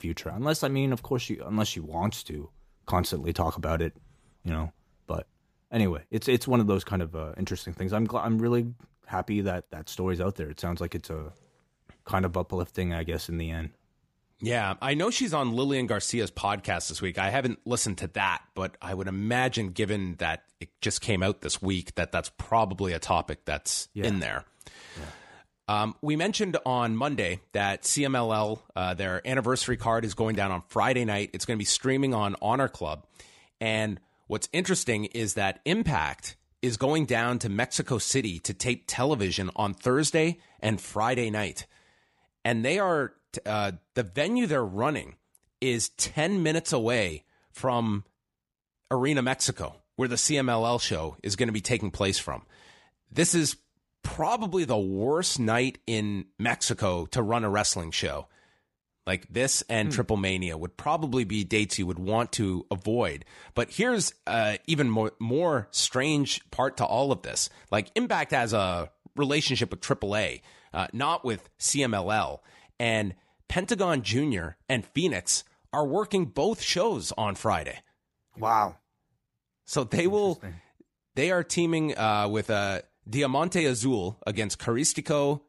unless i mean of course she unless she wants to constantly talk about it you know but anyway it's it's one of those kind of uh, interesting things i'm glad i'm really happy that that story's out there it sounds like it's a kind of uplifting i guess in the end yeah i know she's on lillian garcia's podcast this week i haven't listened to that but i would imagine given that it just came out this week that that's probably a topic that's yeah. in there yeah um, we mentioned on Monday that CMLL uh, their anniversary card is going down on Friday night. It's going to be streaming on Honor Club, and what's interesting is that Impact is going down to Mexico City to tape television on Thursday and Friday night, and they are uh, the venue they're running is ten minutes away from Arena Mexico, where the CMLL show is going to be taking place from. This is. Probably the worst night in Mexico to run a wrestling show like this, and mm. Triple Mania would probably be dates you would want to avoid. But here's a uh, even more, more strange part to all of this: like Impact has a relationship with Triple A, uh, not with CMLL, and Pentagon Junior and Phoenix are working both shows on Friday. Wow! So they That's will. They are teaming uh, with a. Diamante Azul against Caristico